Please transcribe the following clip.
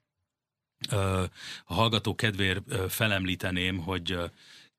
A hallgató kedvér felemlíteném, hogy